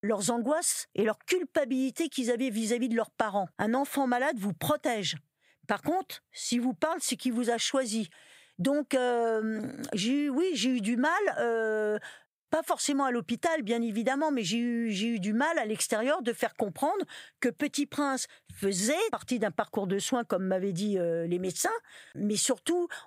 leurs angoisses et leur culpabilité qu'ils avaient vis-à-vis de leurs parents. Un enfant malade vous protège. Par contre, s'il vous parle, c'est qui vous a choisi donc, euh, j'ai, oui, j'ai eu du mal, euh, pas forcément à l'hôpital, bien évidemment, mais j'ai eu, j'ai eu du mal à l'extérieur de faire comprendre que Petit Prince faisait partie d'un parcours de soins, comme m'avaient dit euh, les médecins. Mais surtout,